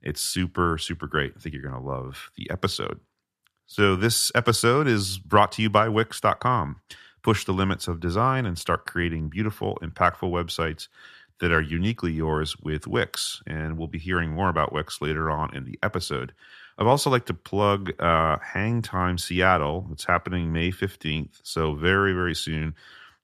it's super super great i think you're going to love the episode so, this episode is brought to you by Wix.com. Push the limits of design and start creating beautiful, impactful websites that are uniquely yours with Wix. And we'll be hearing more about Wix later on in the episode. I'd also like to plug uh, Hang Time Seattle. It's happening May 15th. So, very, very soon.